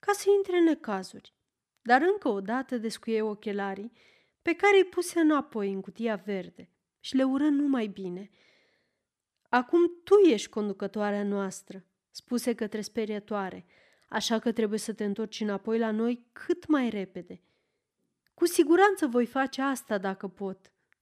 ca să intre în cazuri. Dar încă o dată descuie ochelarii pe care îi puse înapoi în cutia verde și le ură numai bine. Acum tu ești conducătoarea noastră, spuse către sperietoare, așa că trebuie să te întorci înapoi la noi cât mai repede. Cu siguranță voi face asta dacă pot,